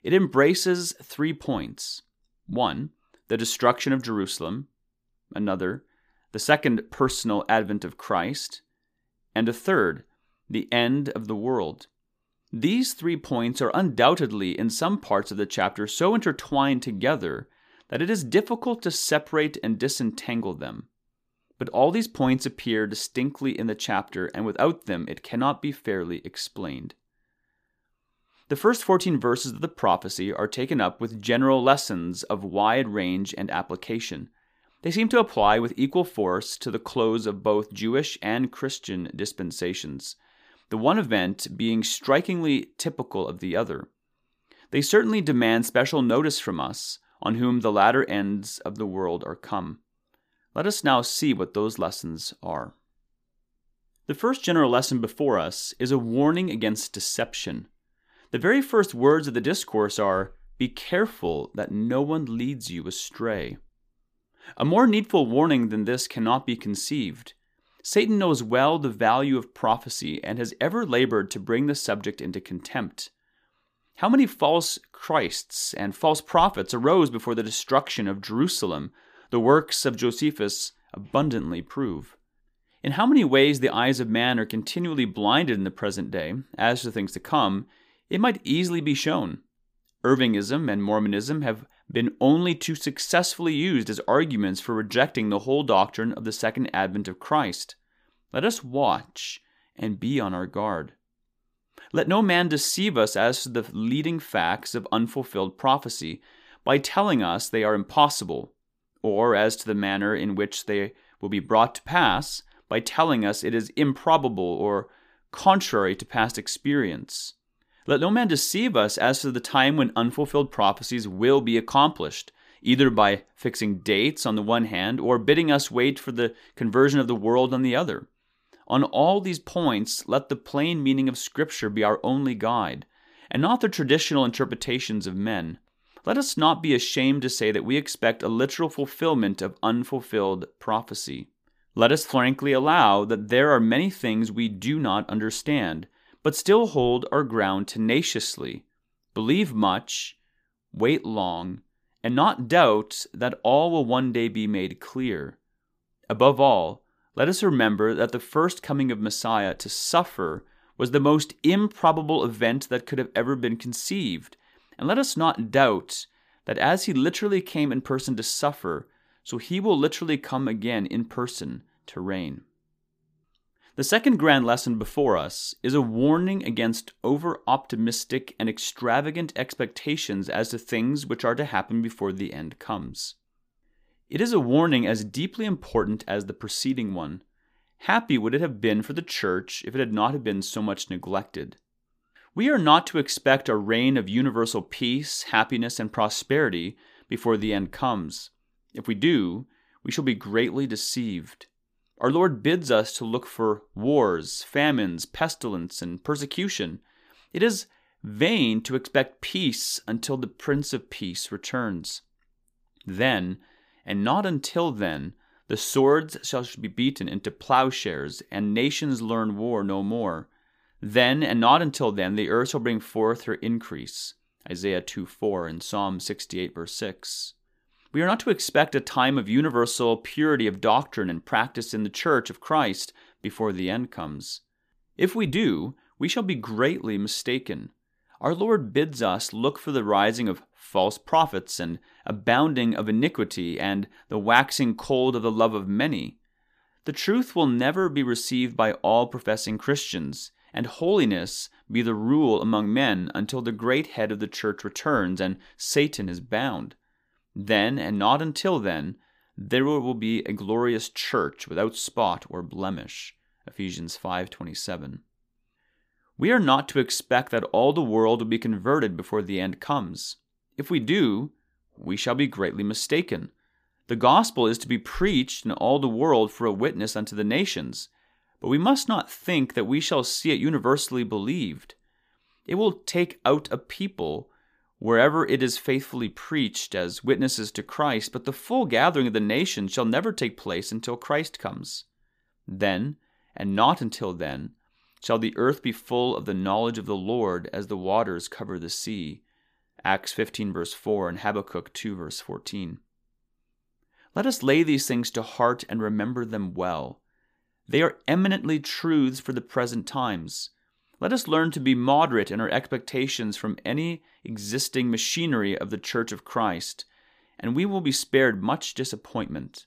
it embraces three points 1 the destruction of Jerusalem, another, the second personal advent of Christ, and a third, the end of the world. These three points are undoubtedly, in some parts of the chapter, so intertwined together that it is difficult to separate and disentangle them. But all these points appear distinctly in the chapter, and without them it cannot be fairly explained. The first fourteen verses of the prophecy are taken up with general lessons of wide range and application. They seem to apply with equal force to the close of both Jewish and Christian dispensations, the one event being strikingly typical of the other. They certainly demand special notice from us, on whom the latter ends of the world are come. Let us now see what those lessons are. The first general lesson before us is a warning against deception. The very first words of the discourse are, Be careful that no one leads you astray. A more needful warning than this cannot be conceived. Satan knows well the value of prophecy and has ever laboured to bring the subject into contempt. How many false Christs and false prophets arose before the destruction of Jerusalem, the works of Josephus abundantly prove. In how many ways the eyes of man are continually blinded in the present day, as to things to come, it might easily be shown. Irvingism and Mormonism have been only too successfully used as arguments for rejecting the whole doctrine of the second advent of Christ. Let us watch and be on our guard. Let no man deceive us as to the leading facts of unfulfilled prophecy by telling us they are impossible, or as to the manner in which they will be brought to pass by telling us it is improbable or contrary to past experience. Let no man deceive us as to the time when unfulfilled prophecies will be accomplished, either by fixing dates on the one hand or bidding us wait for the conversion of the world on the other. On all these points, let the plain meaning of Scripture be our only guide, and not the traditional interpretations of men. Let us not be ashamed to say that we expect a literal fulfillment of unfulfilled prophecy. Let us frankly allow that there are many things we do not understand. But still hold our ground tenaciously, believe much, wait long, and not doubt that all will one day be made clear. Above all, let us remember that the first coming of Messiah to suffer was the most improbable event that could have ever been conceived, and let us not doubt that as he literally came in person to suffer, so he will literally come again in person to reign. The second grand lesson before us is a warning against over optimistic and extravagant expectations as to things which are to happen before the end comes. It is a warning as deeply important as the preceding one. Happy would it have been for the church if it had not been so much neglected. We are not to expect a reign of universal peace, happiness, and prosperity before the end comes. If we do, we shall be greatly deceived. Our Lord bids us to look for wars, famines, pestilence, and persecution. It is vain to expect peace until the Prince of Peace returns. Then, and not until then, the swords shall be beaten into plowshares, and nations learn war no more. Then, and not until then, the earth shall bring forth her increase. Isaiah two four and Psalm sixty eight verse six. We are not to expect a time of universal purity of doctrine and practice in the church of Christ before the end comes if we do we shall be greatly mistaken our lord bids us look for the rising of false prophets and abounding of iniquity and the waxing cold of the love of many the truth will never be received by all professing christians and holiness be the rule among men until the great head of the church returns and satan is bound then and not until then there will be a glorious church without spot or blemish ephesians five twenty seven we are not to expect that all the world will be converted before the end comes if we do we shall be greatly mistaken the gospel is to be preached in all the world for a witness unto the nations but we must not think that we shall see it universally believed it will take out a people. Wherever it is faithfully preached, as witnesses to Christ, but the full gathering of the nations shall never take place until Christ comes. Then, and not until then, shall the earth be full of the knowledge of the Lord as the waters cover the sea. Acts 15, verse 4, and Habakkuk 2, verse 14. Let us lay these things to heart and remember them well. They are eminently truths for the present times. Let us learn to be moderate in our expectations from any existing machinery of the Church of Christ, and we will be spared much disappointment.